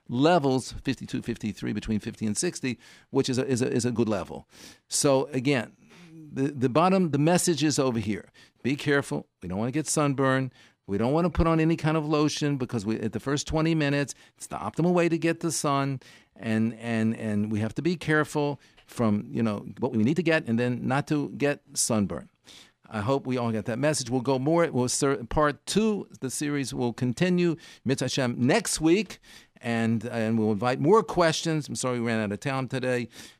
levels 52 53 between 50 and 60 which is a is a is a good level so again the, the bottom the message is over here. Be careful. We don't want to get sunburned. We don't want to put on any kind of lotion because we at the first 20 minutes it's the optimal way to get the sun and and and we have to be careful from you know what we need to get and then not to get sunburned. I hope we all got that message. We'll go more. it will part two. Of the series will continue. Mitzvah Hashem next week. And, and we'll invite more questions. I'm sorry we ran out of time today.